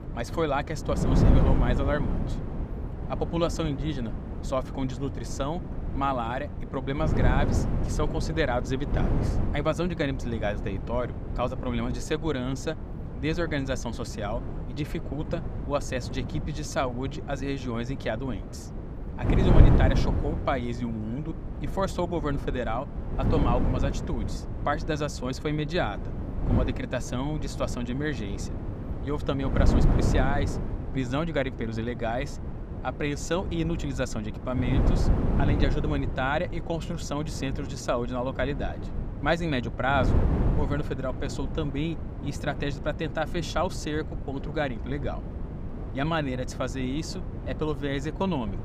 mas foi lá que a situação se revelou mais alarmante. A população indígena sofre com desnutrição malária e problemas graves que são considerados evitáveis. A invasão de garimpeiros ilegais no território causa problemas de segurança, desorganização social e dificulta o acesso de equipes de saúde às regiões em que há doentes. A crise humanitária chocou o país e o mundo e forçou o governo federal a tomar algumas atitudes. Parte das ações foi imediata, como a decretação de situação de emergência, e houve também operações policiais, prisão de garimpeiros ilegais, a apreensão e inutilização de equipamentos. Além de ajuda humanitária e construção de centros de saúde na localidade. Mas, em médio prazo, o governo federal pensou também em estratégias para tentar fechar o cerco contra o garimpo legal. E a maneira de fazer isso é pelo viés